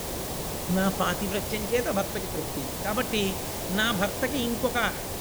నా పాతివ్రత్యం చేత భర్తకి తృప్తి కాబట్టి నా భర్తకి ఇంకొక